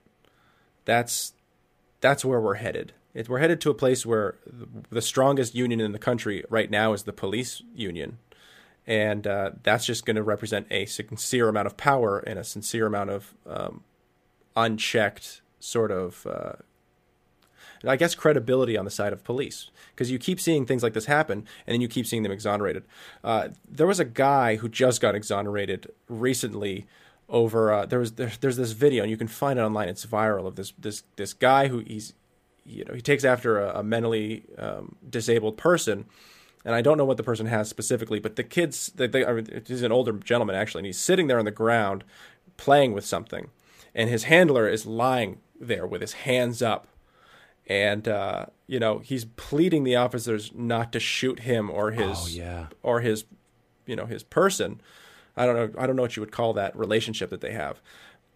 That's, that's where we're headed. If we're headed to a place where the strongest union in the country right now is the police union. And uh, that's just going to represent a sincere amount of power and a sincere amount of um, unchecked sort of, uh, I guess, credibility on the side of police, because you keep seeing things like this happen, and then you keep seeing them exonerated. Uh, there was a guy who just got exonerated recently. Over uh, there was there, there's this video, and you can find it online; it's viral of this this, this guy who he's you know he takes after a, a mentally um, disabled person. And I don't know what the person has specifically, but the kids. They, they, I mean, he's an older gentleman actually, and he's sitting there on the ground, playing with something, and his handler is lying there with his hands up, and uh, you know he's pleading the officers not to shoot him or his oh, yeah. or his, you know his person. I don't know. I don't know what you would call that relationship that they have,